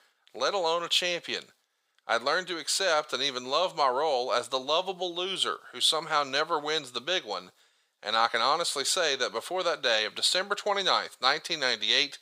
let alone a champion. I'd learned to accept and even love my role as the lovable loser who somehow never wins the big one. And I can honestly say that before that day of December 29th,